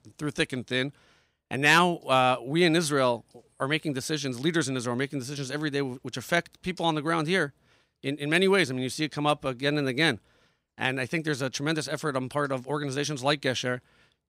through thick and thin. And now uh, we in Israel are making decisions, leaders in Israel are making decisions every day, which affect people on the ground here in, in many ways. I mean, you see it come up again and again. And I think there's a tremendous effort on part of organizations like Gesher